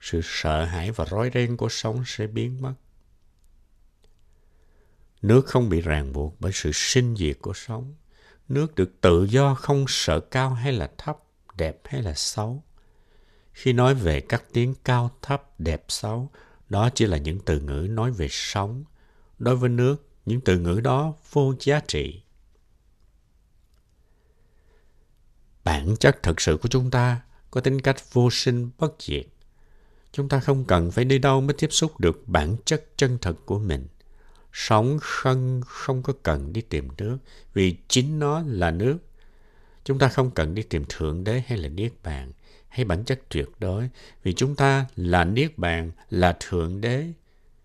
Sự sợ hãi và rối ren của sống sẽ biến mất. Nước không bị ràng buộc bởi sự sinh diệt của sống. Nước được tự do, không sợ cao hay là thấp, đẹp hay là xấu. Khi nói về các tiếng cao thấp, đẹp xấu, đó chỉ là những từ ngữ nói về sống. Đối với nước, những từ ngữ đó vô giá trị. Bản chất thực sự của chúng ta có tính cách vô sinh bất diệt. Chúng ta không cần phải đi đâu mới tiếp xúc được bản chất chân thật của mình. Sống sân không có cần đi tìm nước vì chính nó là nước. Chúng ta không cần đi tìm Thượng Đế hay là Niết Bàn hay bản chất tuyệt đối vì chúng ta là Niết Bàn, là Thượng Đế.